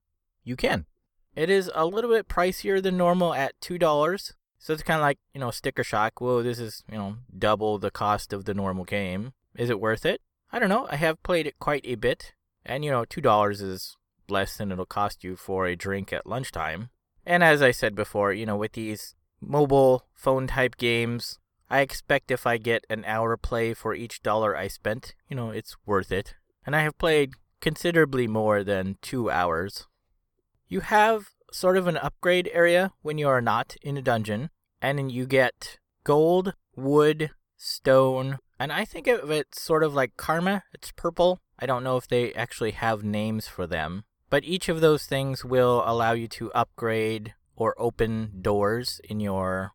you can. It is a little bit pricier than normal at $2. So it's kind of like, you know, Sticker Shock. Whoa, this is, you know, double the cost of the normal game. Is it worth it? I don't know, I have played it quite a bit. And, you know, $2 is less than it'll cost you for a drink at lunchtime. And as I said before, you know, with these mobile phone type games, I expect if I get an hour play for each dollar I spent, you know, it's worth it. And I have played considerably more than two hours. You have sort of an upgrade area when you are not in a dungeon. And you get gold, wood, stone. And I think of it sort of like karma, it's purple. I don't know if they actually have names for them. But each of those things will allow you to upgrade or open doors in your